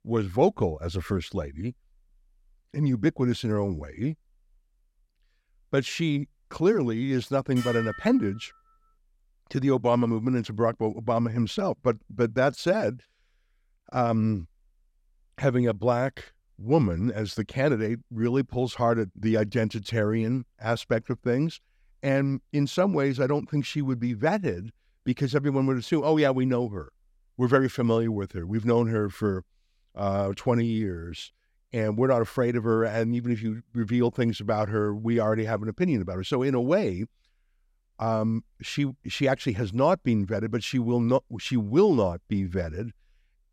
was vocal as a first lady, and ubiquitous in her own way, but she. Clearly, is nothing but an appendage to the Obama movement and to Barack Obama himself. But, but that said, um, having a black woman as the candidate really pulls hard at the identitarian aspect of things. And in some ways, I don't think she would be vetted because everyone would assume, oh yeah, we know her, we're very familiar with her, we've known her for uh, twenty years. And we're not afraid of her. And even if you reveal things about her, we already have an opinion about her. So in a way, um, she she actually has not been vetted, but she will not she will not be vetted.